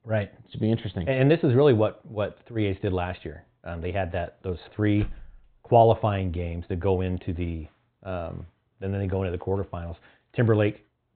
Right, it should be interesting. And this is really what what three A's did last year. Um, they had that those three qualifying games that go into the um, and then they go into the quarterfinals. Timberlake